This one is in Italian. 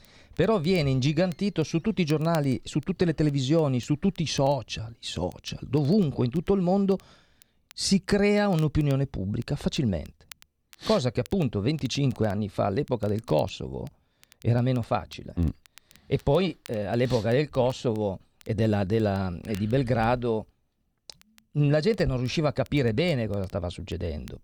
però viene ingigantito su tutti i giornali, su tutte le televisioni, su tutti i social, social, dovunque in tutto il mondo si crea un'opinione pubblica facilmente. Cosa che appunto 25 anni fa, all'epoca del Kosovo, era meno facile. Mm. E poi eh, all'epoca del Kosovo e della, della, di Belgrado. La gente non riusciva a capire bene cosa stava succedendo